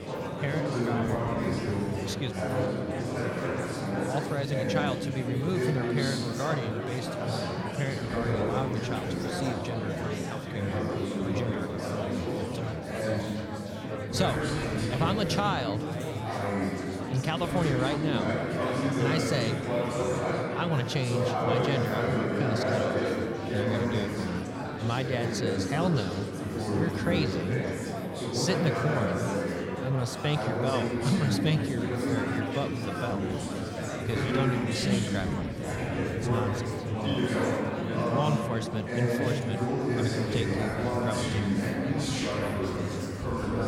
parent or guy. Excuse me. Authorizing a child to be removed from their parent or guardian based on the parent or guardian allowing the child to receive gender affirming health care or gender affirming mental health care. So. If I'm a child in California right now and I say, I want to change my gender, I want my penis cut off, and you're going to do it for me. And my dad says, Hell no, you're crazy. Sit in the corner. I'm going to spank your belt. I'm going to spank your, your butt with a belt because you don't need to be saying crap like that. It's nonsense. And law enforcement, enforcement are going to come take you and probably take your kid